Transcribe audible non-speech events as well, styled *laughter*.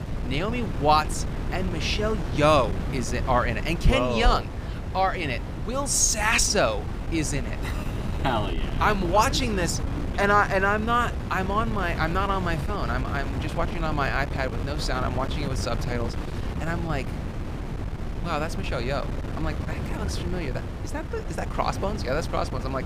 Naomi Watts, and Michelle Yeoh is it, are in it, and Ken Whoa. Young are in it. Will Sasso is in it. *laughs* Hell yeah! I'm watching this, this movie? and I and I'm not. I'm on my. I'm not on my phone. I'm. I'm just watching it on my iPad with no sound. I'm watching it with subtitles, and I'm like, "Wow, that's Michelle Yo." I'm like, "That guy looks familiar." That is that. The, is that Crossbones? Yeah, that's Crossbones. I'm